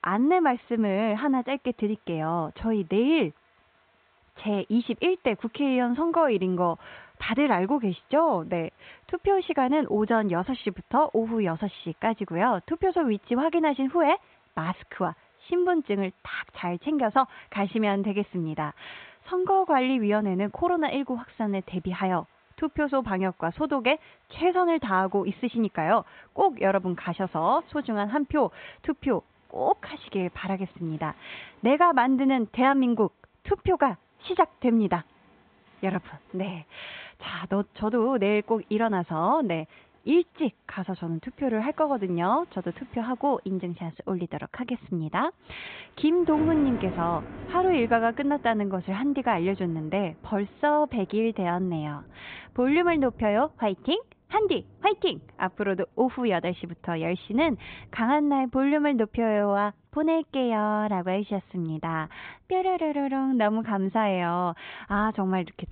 안내 말씀을 하나 짧게 드릴게요. 저희 내일 제21대 국회의원 선거일인 거 다들 알고 계시죠? 네. 투표 시간은 오전 6시부터 오후 6시까지고요. 투표소 위치 확인하신 후에 마스크와 신분증을 딱잘 챙겨서 가시면 되겠습니다. 선거 관리 위원회는 코로나19 확산에 대비하여 투표소 방역과 소독에 최선을 다하고 있으시니까요. 꼭 여러분 가셔서 소중한 한표 투표 꼭 하시길 바라겠습니다. 내가 만드는 대한민국 투표가 시작됩니다. 여러분, 네. 자, 너, 저도 내일 꼭 일어나서, 네. 일찍 가서 저는 투표를 할 거거든요. 저도 투표하고 인증샷 올리도록 하겠습니다. 김동훈님께서 하루 일과가 끝났다는 것을 한디가 알려줬는데 벌써 100일 되었네요. 볼륨을 높여요. 화이팅! 한디! 화이팅! 앞으로도 오후 8시부터 10시는 강한 날 볼륨을 높여요와 보낼게요. 라고 해주셨습니다. 뾰로로롱. 너무 감사해요. 아, 정말 이렇게